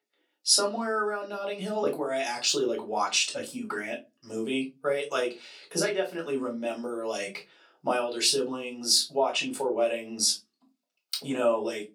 somewhere around Notting Hill, like where I actually like watched a Hugh Grant movie, right? Like cuz I definitely remember like my older siblings watching for weddings, you know, like